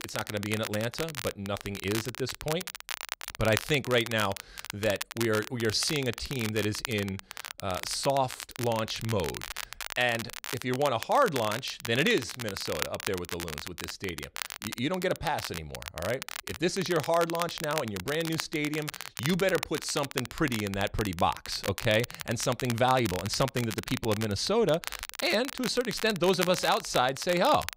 It's not going to be in Atlanta, but nothing is at this point. But I think right now that we are, we are seeing a team that is in uh, soft launch mode and if you want a hard launch then it is minnesota up there with the loons with this stadium you, you don't get a pass anymore all right if this is your hard launch now and your brand new stadium you better put something pretty in that pretty box okay and something valuable and something that the people of minnesota and to a certain extent those of us outside say oh